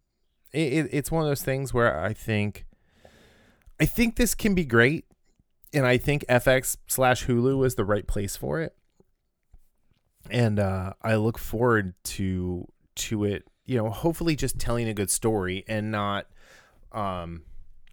it, it it's one of those things where I think, I think this can be great. And I think FX slash Hulu is the right place for it. And uh, I look forward to to it, you know, hopefully just telling a good story and not um,